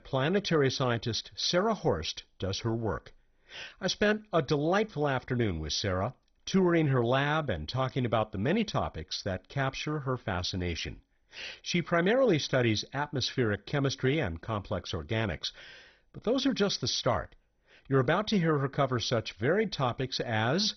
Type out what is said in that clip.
planetary scientist Sarah Horst does her work. I spent a delightful afternoon with Sarah, touring her lab and talking about the many topics that capture her fascination. She primarily studies atmospheric chemistry and complex organics, but those are just the start. You're about to hear her cover such varied topics as